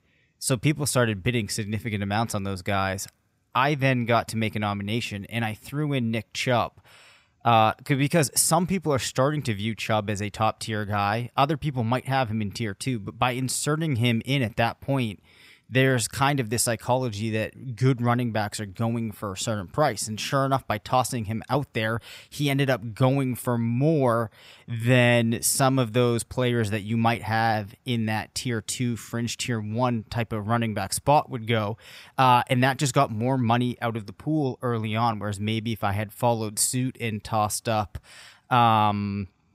So people started bidding significant amounts on those guys. I then got to make a nomination and I threw in Nick Chubb uh, because some people are starting to view Chubb as a top tier guy. Other people might have him in tier two, but by inserting him in at that point, there's kind of this psychology that good running backs are going for a certain price. And sure enough, by tossing him out there, he ended up going for more than some of those players that you might have in that tier two, fringe tier one type of running back spot would go. Uh, and that just got more money out of the pool early on. Whereas maybe if I had followed suit and tossed up, um,